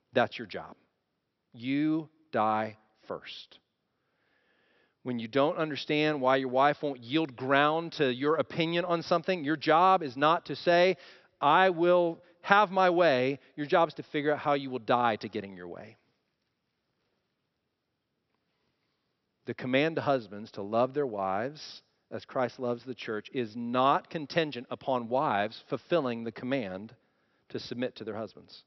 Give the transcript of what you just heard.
That's your job. You die first. When you don't understand why your wife won't yield ground to your opinion on something, your job is not to say, I will have my way. Your job is to figure out how you will die to getting your way. The command to husbands to love their wives as Christ loves the church is not contingent upon wives fulfilling the command to submit to their husbands.